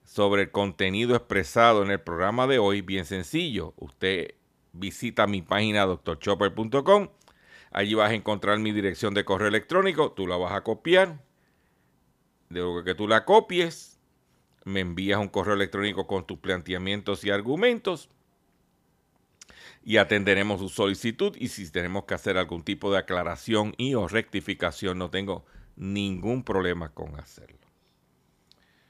sobre el contenido expresado en el programa de hoy, bien sencillo, usted. Visita mi página doctorchopper.com. Allí vas a encontrar mi dirección de correo electrónico. Tú la vas a copiar. Debo que tú la copies. Me envías un correo electrónico con tus planteamientos y argumentos. Y atenderemos su solicitud. Y si tenemos que hacer algún tipo de aclaración y o rectificación, no tengo ningún problema con hacerlo.